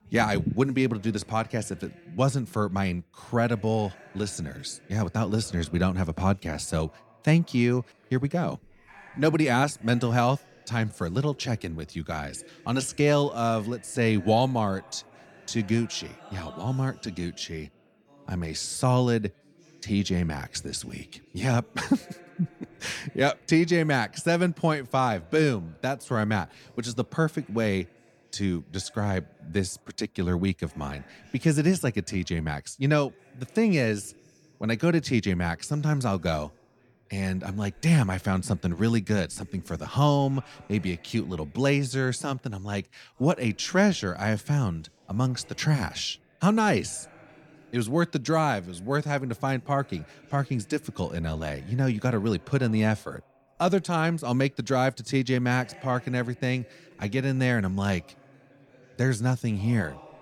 yeah, I wouldn't be able to do this podcast if it wasn't for my incredible listeners. Yeah, without listeners, we don't have a podcast. So thank you. Here we go. Nobody asked mental health, time for a little check-in with you guys. On a scale of let's say Walmart to Gucci. Yeah, Walmart to Gucci. I'm a solid TJ Maxx this week. Yep. yep, TJ Maxx, 7.5. Boom, that's where I'm at, which is the perfect way to describe this particular week of mine because it is like a TJ Maxx. You know, the thing is, when I go to TJ Maxx, sometimes I'll go and I'm like, damn, I found something really good, something for the home, maybe a cute little blazer or something. I'm like, what a treasure I have found amongst the trash. How nice. It was worth the drive, it was worth having to find parking. Parking's difficult in LA. You know, you gotta really put in the effort. Other times, I'll make the drive to TJ Maxx, park and everything. I get in there and I'm like, there's nothing here